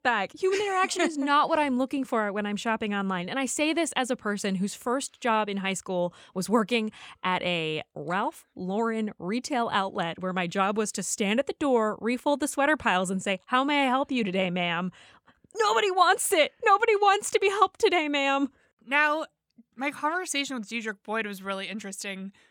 back. Human interaction is not what I'm looking for when I'm shopping online. And I say this as a person whose first job in high school was working at a Ralph Lauren retail outlet, where my job was to stand at the door, refold the sweater piles, and say, How may I help you today, ma'am? Nobody wants it. Nobody wants to be helped today, ma'am. Now, my conversation with Diedrich Boyd was really interesting